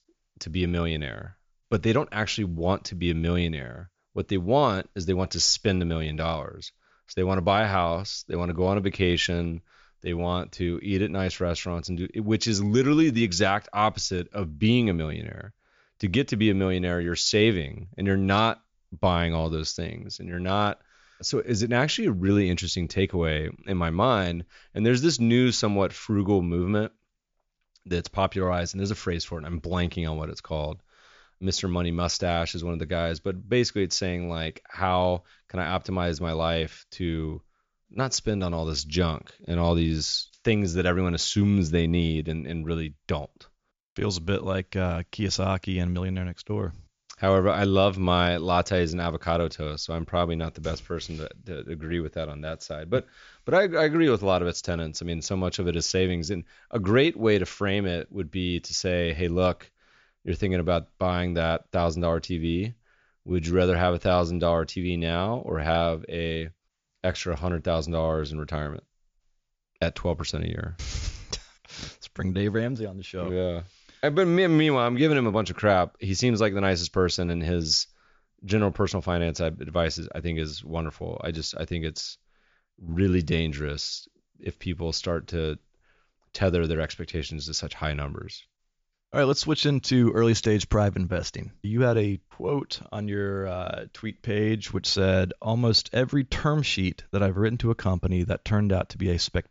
to be a millionaire, but they don't actually want to be a millionaire. What they want is they want to spend a million dollars. So They want to buy a house, they want to go on a vacation, they want to eat at nice restaurants and, do it, which is literally the exact opposite of being a millionaire. To get to be a millionaire, you're saving, and you're not buying all those things. and you're not so is it actually a really interesting takeaway in my mind? And there's this new, somewhat frugal movement that's popularized, and there's a phrase for it, and I'm blanking on what it's called. Mr. Money Mustache is one of the guys, but basically it's saying like, how can I optimize my life to not spend on all this junk and all these things that everyone assumes they need and, and really don't? Feels a bit like uh, Kiyosaki and Millionaire Next door. However, I love my lattes and avocado toast, so I'm probably not the best person to, to agree with that on that side. but but I, I agree with a lot of its tenants. I mean so much of it is savings, and a great way to frame it would be to say, "Hey, look you're thinking about buying that $1,000 TV, would you rather have a $1,000 TV now or have a extra $100,000 in retirement at 12% a year? Let's bring Dave Ramsey on the show. Yeah. But meanwhile, I'm giving him a bunch of crap. He seems like the nicest person and his general personal finance advice is, I think is wonderful. I just, I think it's really dangerous if people start to tether their expectations to such high numbers. All right. Let's switch into early stage private investing. You had a quote on your uh, tweet page which said, "Almost every term sheet that I've written to a company that turned out to be a